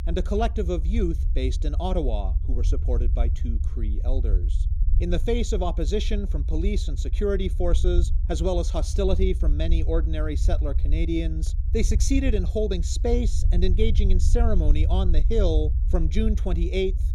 and a collective of youth based in Ottawa, who were supported by two Cree elders. In the face of opposition from police and security forces, as well as hostility from many ordinary settler Canadians, they succeeded in holding space and engaging in ceremony on the hill from June 28th